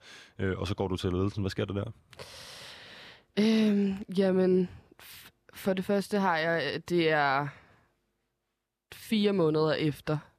og så går du til ledelsen. Hvad sker der der? Øhm, jamen, f- for det første har jeg, det er fire måneder efter,